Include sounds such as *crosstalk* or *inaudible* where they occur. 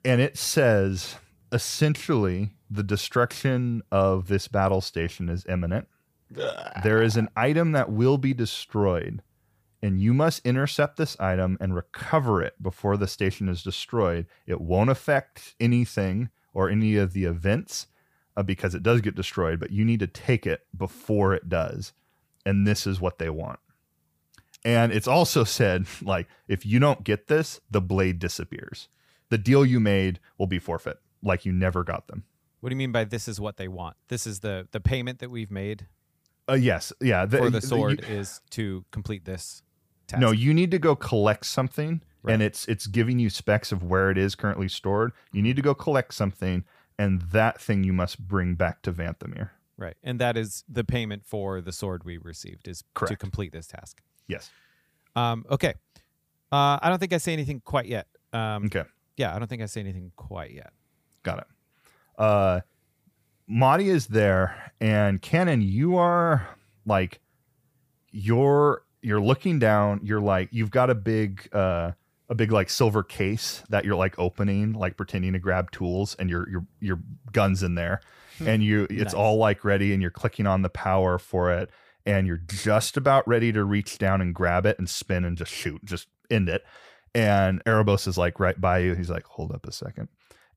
and it says essentially the destruction of this battle station is imminent Ugh. there is an item that will be destroyed and you must intercept this item and recover it before the station is destroyed it won't affect anything or any of the events uh, because it does get destroyed but you need to take it before it does and this is what they want and it's also said like if you don't get this the blade disappears the deal you made will be forfeit, like you never got them. What do you mean by this is what they want? This is the the payment that we've made? Uh, yes. Yeah. The, for the sword the, you, is to complete this task. No, you need to go collect something, right. and it's it's giving you specs of where it is currently stored. You need to go collect something, and that thing you must bring back to Vanthamir. Right. And that is the payment for the sword we received is Correct. to complete this task. Yes. Um. Okay. Uh, I don't think I say anything quite yet. Um. Okay. Yeah, I don't think I say anything quite yet. Got it. Uh, Madi is there and Canon, you are like you're you're looking down. You're like you've got a big uh, a big like silver case that you're like opening, like pretending to grab tools and your your guns in there. *laughs* and you it's nice. all like ready and you're clicking on the power for it. And you're just about ready to reach down and grab it and spin and just shoot, just end it. And Erebos is like right by you. He's like, hold up a second.